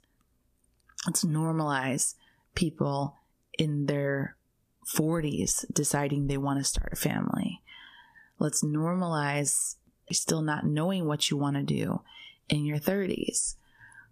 let's normalize people in their 40s deciding they want to start a family let's normalize still not knowing what you want to do in your 30s